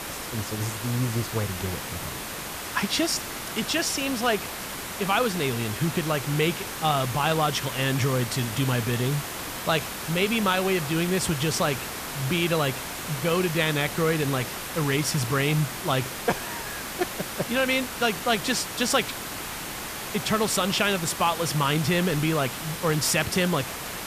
And so this is the easiest way to do it for them. I just it just seems like if I was an alien who could like make a biological android to do my bidding, like maybe my way of doing this would just like be to like go to Dan Eckroyd and like erase his brain, like you know what I mean? Like like just just like Eternal sunshine of the spotless mind him and be like, or incept him, like,